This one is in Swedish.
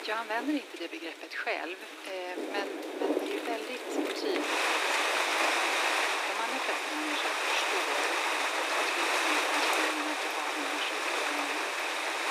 Jag använder inte det begreppet själv eh, men, men det är ju väldigt tydligt att eh, de allra flesta människor förstår och tar till sig informationen att jag har den här sjukdomen.